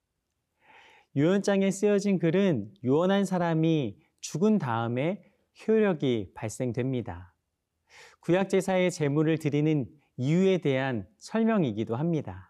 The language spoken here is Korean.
유언장에 쓰여진 글은 유언한 사람이 죽은 다음에 효력이 발생됩니다. 구약 제사의 제물을 드리는 이유에 대한 설명이기도 합니다.